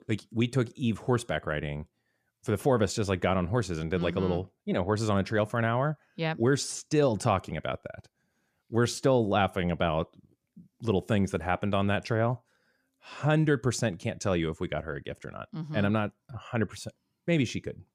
like we took Eve horseback riding for so the four of us, just like got on horses and did mm-hmm. like a little, you know, horses on a trail for an hour. Yeah. We're still talking about that. We're still laughing about little things that happened on that trail. Hundred percent can't tell you if we got her a gift or not, mm-hmm. and I'm not hundred percent. Maybe she could,